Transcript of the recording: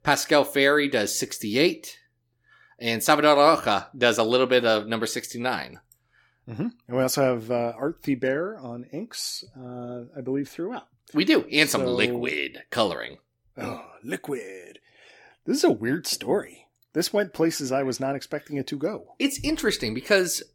Pascal Ferry does 68. And Salvador Roja does a little bit of number 69. Mm-hmm. And we also have uh, Art the Bear on Inks, uh, I believe, throughout. We do. And so, some liquid coloring. Oh, liquid. This is a weird story. This went places I was not expecting it to go. It's interesting because,